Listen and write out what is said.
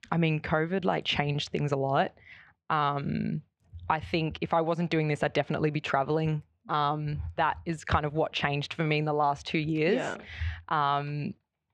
I mean covid like changed things a lot. Um I think if I wasn't doing this I'd definitely be traveling. Um that is kind of what changed for me in the last 2 years. Yeah. Um